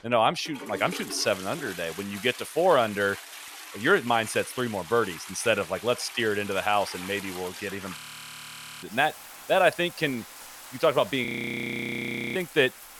you no, know, no, I'm shooting like I'm shooting seven under today, when you get to four under, your mindset's three more birdies instead of like let's steer it into the house and maybe we'll get even wanted, and that that I think can you talk about being think that